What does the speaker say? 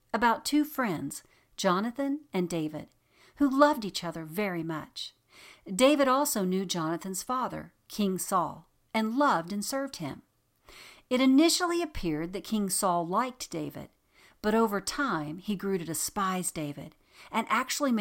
about two friends, Jonathan and David, who loved each other very much. David also knew Jonathan's father, King Saul. And loved and served him. It initially appeared that King Saul liked David, but over time he grew to despise David and actually